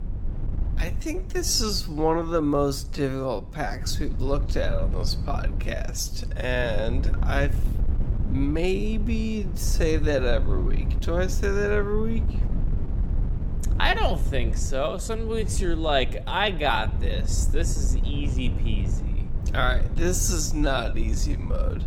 i think this is one of the most difficult packs we've looked at on this podcast and i've maybe say that every week do i say that every week I don't think so. Some weeks you're like, I got this. This is easy peasy. Alright, this is not easy mode.